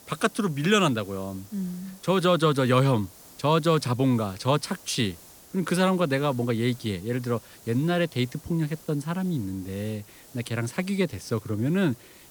바깥으로 밀려난다고요 저저저저 음. 저저 여혐 저저 저 자본가 저 착취 그럼 그 사람과 내가 뭔가 얘기해. 예를 들어, 옛날에 데이트 폭력했던 사람이 있는데, 나 걔랑 사귀게 됐어. 그러면은,